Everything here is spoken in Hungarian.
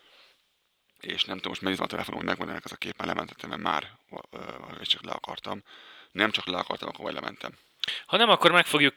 És nem tudom, most megnézem a telefonon, hogy megvan a kép, lementettem, mert már, vagy csak le akartam. Nem csak le akartam, akkor majd lementem. Ha nem, akkor meg fogjuk